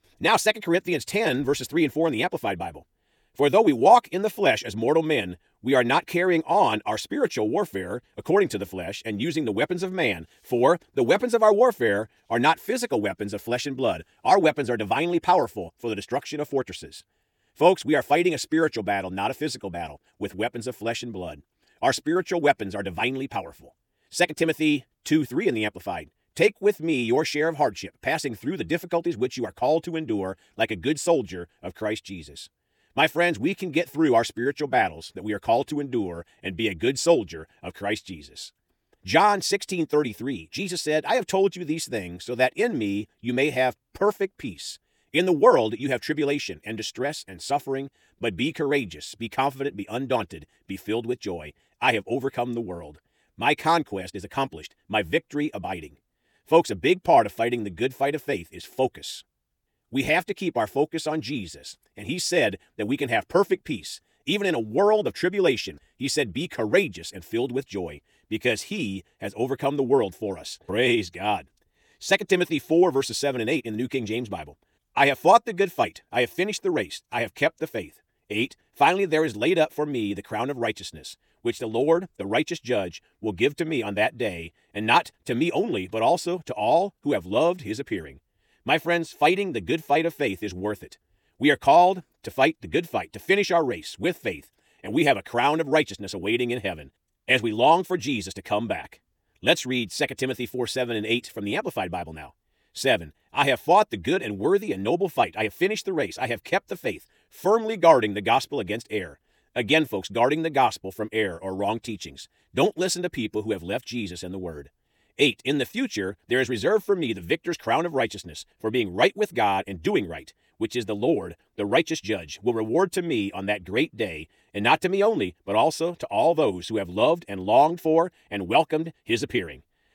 Now, 2 Corinthians 10, verses 3 and 4 in the Amplified Bible. For though we walk in the flesh as mortal men, we are not carrying on our spiritual warfare according to the flesh and using the weapons of man. For the weapons of our warfare are not physical weapons of flesh and blood. Our weapons are divinely powerful for the destruction of fortresses. Folks, we are fighting a spiritual battle, not a physical battle. With weapons of flesh and blood. Our spiritual weapons are divinely powerful. 2 Timothy 2 3 in the Amplified Take with me your share of hardship, passing through the difficulties which you are called to endure like a good soldier of Christ Jesus. My friends, we can get through our spiritual battles that we are called to endure and be a good soldier of Christ Jesus. John 16:33 Jesus said I have told you these things so that in me you may have perfect peace in the world you have tribulation and distress and suffering but be courageous be confident be undaunted be filled with joy I have overcome the world my conquest is accomplished my victory abiding folks a big part of fighting the good fight of faith is focus we have to keep our focus on jesus and he said that we can have perfect peace even in a world of tribulation he said be courageous and filled with joy because he has overcome the world for us praise god. second timothy 4 verses 7 and 8 in the new king james bible i have fought the good fight. I have finished the race. I have kept the faith. Eight, finally there is laid up for me the crown of righteousness, which the Lord, the righteous judge, will give to me on that day, and not to me only, but also to all who have loved his appearing. My friends, fighting the good fight of faith is worth it. We are called to fight the good fight, to finish our race with faith and we have a crown of righteousness awaiting in heaven as we long for jesus to come back let's read second timothy 4 7 and 8 from the amplified bible now. seven i have fought the good and worthy and noble fight i have finished the race i have kept the faith firmly guarding the gospel against error again folks guarding the gospel from error or wrong teachings don't listen to people who have left jesus and the word. 8 In the future there is reserved for me the victor's crown of righteousness for being right with God and doing right which is the Lord the righteous judge will reward to me on that great day and not to me only but also to all those who have loved and longed for and welcomed his appearing